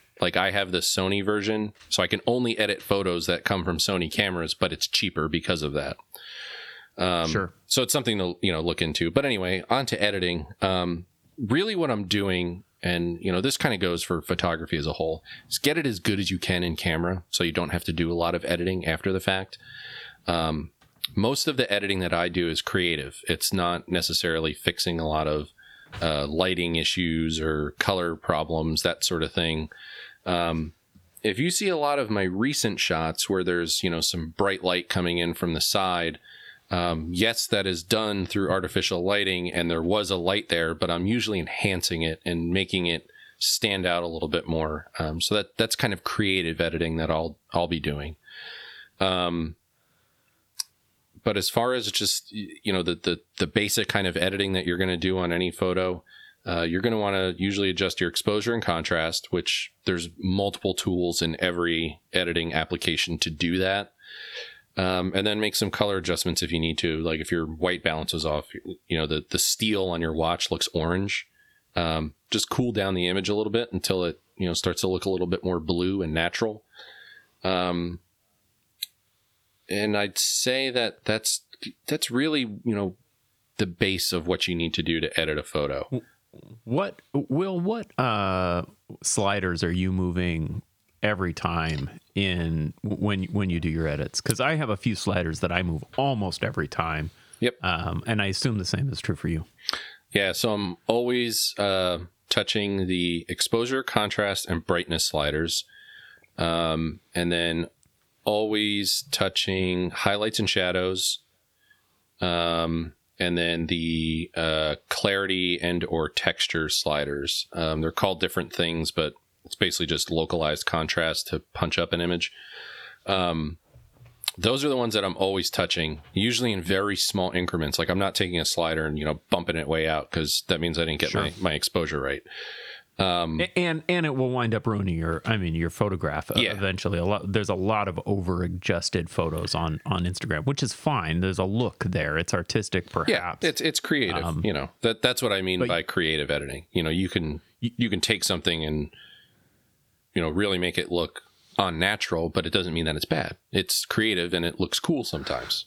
Like, I have the Sony version, so I can only edit photos that come from Sony cameras, but it's cheaper because of that. Um, sure. So, it's something to you know look into. But anyway, on to editing. Um, really, what I'm doing, and you know, this kind of goes for photography as a whole, is get it as good as you can in camera so you don't have to do a lot of editing after the fact. Um, most of the editing that I do is creative, it's not necessarily fixing a lot of uh, lighting issues or color problems, that sort of thing um if you see a lot of my recent shots where there's you know some bright light coming in from the side, um, yes that is done through artificial lighting and there was a light there but I'm usually enhancing it and making it stand out a little bit more. Um, so that that's kind of creative editing that I'll I'll be doing um, But as far as just you know the the, the basic kind of editing that you're going to do on any photo, uh, you're going to want to usually adjust your exposure and contrast, which, there's multiple tools in every editing application to do that, um, and then make some color adjustments if you need to. Like if your white balances off, you know the the steel on your watch looks orange. Um, just cool down the image a little bit until it you know starts to look a little bit more blue and natural. Um, and I'd say that that's that's really you know the base of what you need to do to edit a photo. What will what uh sliders are you moving every time in when when you do your edits cuz i have a few sliders that i move almost every time yep um, and i assume the same is true for you yeah so i'm always uh, touching the exposure contrast and brightness sliders um, and then always touching highlights and shadows um and then the uh, clarity and or texture sliders um, they're called different things but it's basically just localized contrast to punch up an image um, those are the ones that i'm always touching usually in very small increments like i'm not taking a slider and you know bumping it way out because that means i didn't get sure. my, my exposure right um, and and it will wind up ruining your, I mean, your photograph. Yeah. Eventually, a lot there's a lot of over adjusted photos on on Instagram, which is fine. There's a look there. It's artistic, perhaps. Yeah, it's it's creative. Um, you know that, that's what I mean by y- creative editing. You know, you can you can take something and you know really make it look unnatural, but it doesn't mean that it's bad. It's creative and it looks cool sometimes.